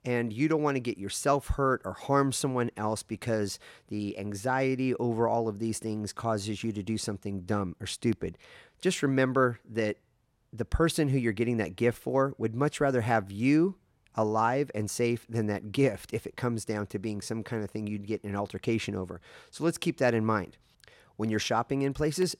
And you don't want to get yourself hurt or harm someone else because the anxiety over all of these things causes you to do something dumb or stupid. Just remember that the person who you're getting that gift for would much rather have you alive and safe than that gift if it comes down to being some kind of thing you'd get in an altercation over. So let's keep that in mind when you're shopping in places